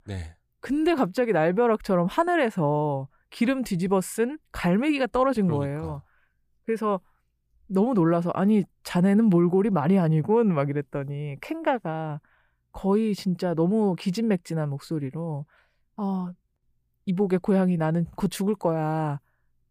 네. 근데 갑자기 날벼락처럼 하늘에서 기름 뒤집어쓴 갈매기가 떨어진 그러니까. 거예요 그래서 너무 놀라서, 아니, 자네는 몰골이 말이 아니군, 막 이랬더니, 캥가가 거의 진짜 너무 기진맥진한 목소리로, 아 어, 이복의 고양이 나는 곧 죽을 거야.